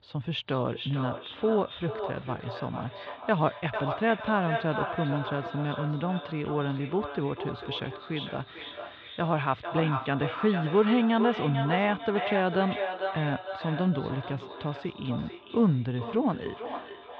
som förstör mina få fruktträd varje sommar. Jag har äppelträd, päronträd och plommonträd som jag under de tre åren vi bott i vårt hus försökt skydda. Jag har haft blänkande skivor hängandes och nät över träden eh, som de då lyckas ta sig in underifrån i.